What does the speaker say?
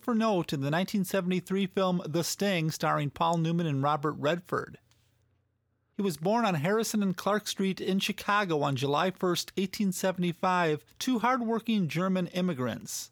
for note in the 1973 film The Sting, starring Paul Newman and Robert Redford. He was born on Harrison and Clark Street in Chicago on July 1, 1875, to hardworking German immigrants.